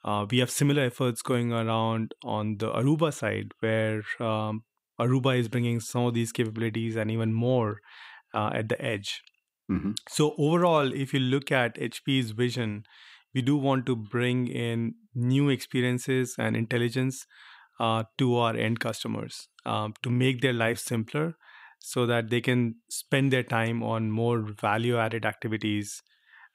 we have similar efforts going around on the aruba side where um, aruba is bringing some of these capabilities and even more uh, at the edge mm-hmm. so overall if you look at hp's vision we do want to bring in new experiences and intelligence uh, to our end customers uh, to make their life simpler so that they can spend their time on more value-added activities